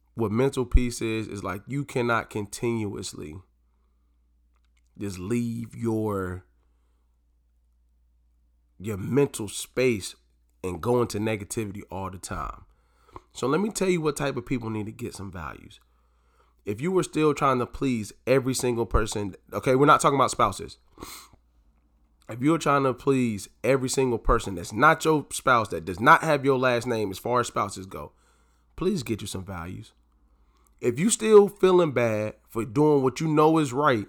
What mental peace is is like you cannot continuously just leave your your mental space and go into negativity all the time. So let me tell you what type of people need to get some values. If you were still trying to please every single person, okay, we're not talking about spouses. If you're trying to please every single person that's not your spouse, that does not have your last name as far as spouses go, please get you some values. If you're still feeling bad for doing what you know is right